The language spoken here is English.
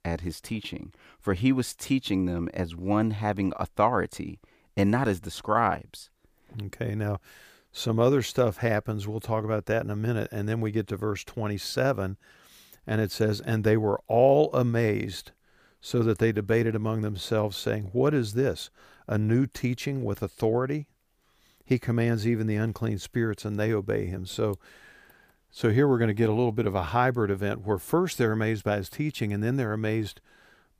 at his teaching, for he was teaching them as one having authority and not as the scribes. Okay, now some other stuff happens. We'll talk about that in a minute. And then we get to verse 27, and it says, And they were all amazed. So, that they debated among themselves, saying, What is this? A new teaching with authority? He commands even the unclean spirits, and they obey him. So, so, here we're going to get a little bit of a hybrid event where first they're amazed by his teaching, and then they're amazed